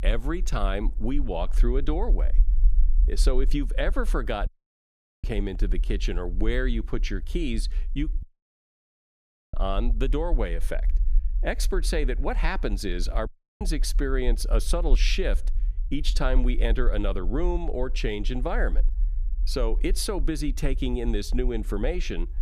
every time we walk through a doorway. So, if you've ever forgotten came into the kitchen or where you put your keys, you on the doorway effect. Experts say that what happens is our brains experience a subtle shift each time we enter another room or change environment. So, it's so busy taking in this new information.